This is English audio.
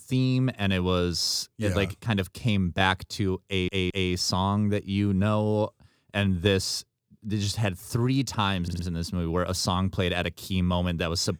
theme, and it was, yeah. it like kind of came back to a song that you know. And this, they just had three times in this movie where a song played at a key moment that was